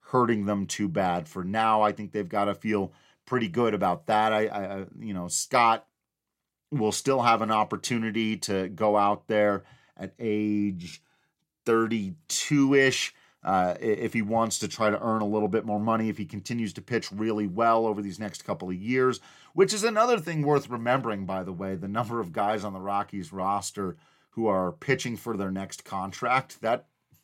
hurting them too bad. For now, I think they've got to feel pretty good about that. I, I you know, Scott will still have an opportunity to go out there at age 32ish. Uh, if he wants to try to earn a little bit more money, if he continues to pitch really well over these next couple of years, which is another thing worth remembering, by the way, the number of guys on the Rockies roster who are pitching for their next contract—that